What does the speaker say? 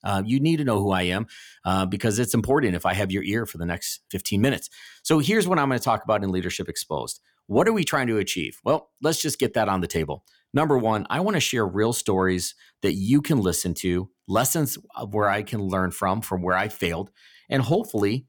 Uh, you need to know who I am uh, because it's important if I have your ear for the next 15 minutes. So here's what I'm going to talk about in Leadership Exposed. What are we trying to achieve? Well, let's just get that on the table. Number one, I want to share real stories that you can listen to, lessons of where I can learn from, from where I failed. And hopefully